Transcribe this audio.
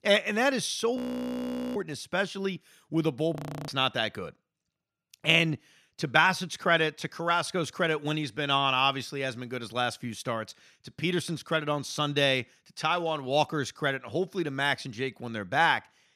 And that is so important, especially with a bullpen that's not that good. And to Bassett's credit, to Carrasco's credit when he's been on, obviously he hasn't been good his last few starts, to Peterson's credit on Sunday, to Taiwan Walker's credit, and hopefully to Max and Jake when they're back.